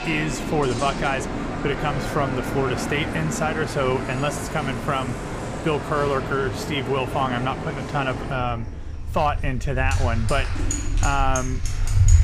is for the Buckeyes. But it comes from the Florida State Insider. So unless it's coming from Bill kerlurker Steve Wilfong, I'm not putting a ton of. Um, thought into that one but um